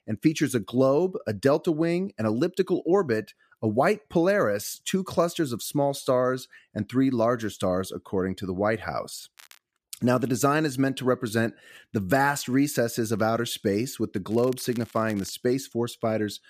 and features a globe, a delta wing, an elliptical orbit, a white Polaris, two clusters of small stars, and three larger stars, according to the White House. Now, the design is meant to represent the vast recesses of outer space, with the globe signifying the Space Force fighter's